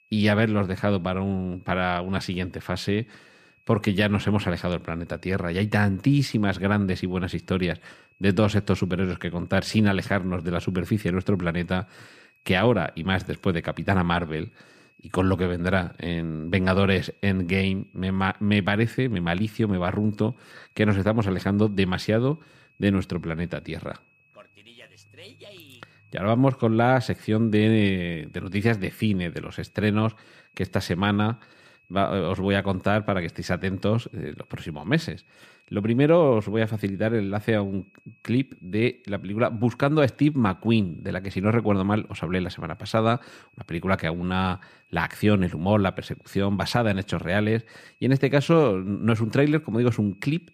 y haberlos dejado para, un, para una siguiente fase, porque ya nos hemos alejado del planeta Tierra y hay tantísimas grandes y buenas historias de todos estos superhéroes que contar sin alejarnos de la superficie de nuestro planeta, que ahora y más después de Capitana Marvel. Y con lo que vendrá en Vengadores, Endgame, me, me parece, me malicio, me barrunto, que nos estamos alejando demasiado de nuestro planeta Tierra. Cortinilla de estrella y ahora vamos con la sección de, de noticias de cine, de los estrenos, que esta semana os voy a contar para que estéis atentos en los próximos meses. Lo primero os voy a facilitar el enlace a un clip de la película Buscando a Steve McQueen, de la que si no recuerdo mal os hablé la semana pasada, una película que aúna la acción, el humor, la persecución, basada en hechos reales, y en este caso no es un tráiler, como digo, es un clip,